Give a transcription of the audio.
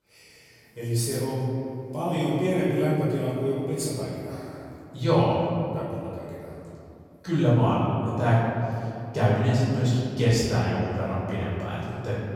Eli se on paljon pienempi lämpötila kuin joku pizzataikina. Joo. Tai pullataikina. Kyllä vaan. Ja tämä käyminen sitten myöskin kestää jonkun verran pidempään. Et kun teet